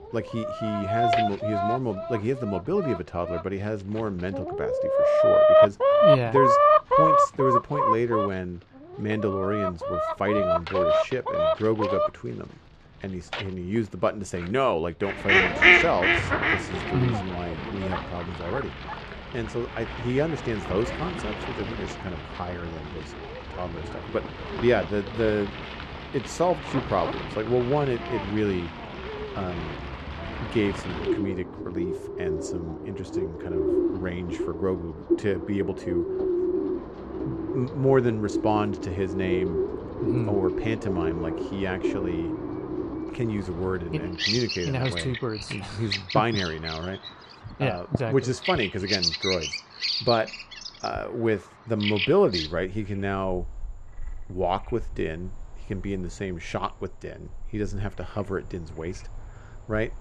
Like he he has the mo- he has more mo- like he has the mobility of a toddler, but he has more mental capacity for sure. Because yeah. there's points. There was a point later when Mandalorians were fighting on board a ship, and Grogu got between them, and he and he used the button to say no, like don't fight amongst yourselves. This is the mm-hmm. reason why we have problems already. And so I, he understands those concepts, which I think is kind of higher than just toddler stuff. But yeah, the the. It solved two problems. Like, well, one, it it really um, gave some comedic relief and some interesting kind of range for Grogu to be able to m- more than respond to his name mm-hmm. or pantomime. Like, he actually can use a word and, it, and communicate. And he has two words. He's binary now, right? yeah, uh, exactly. Which is funny because again, droids, but uh, with the mobility, right? He can now walk with Din. He can be in the same shot with Din. He doesn't have to hover at Din's waist, right?